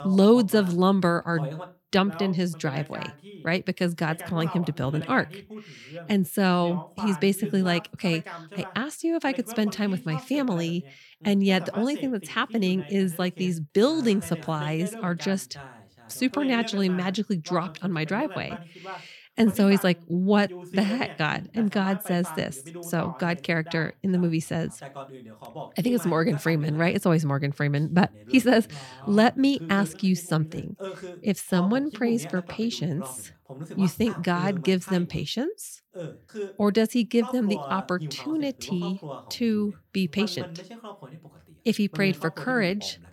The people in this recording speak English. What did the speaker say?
loads of lumber are dumped in his driveway right because god's calling him to build an ark and so he's basically like, okay, I asked you if I could spend time with my family. And yet the only thing that's happening is like these building supplies are just supernaturally, magically dropped on my driveway. And so he's like, what the heck, God? And God says this. So God character in the movie says, I think it's Morgan Freeman, right? It's always Morgan Freeman, but he says, let me ask you something. If someone prays for patience, you think God gives them patience? Or does he give them the opportunity to be patient? If he prayed for courage,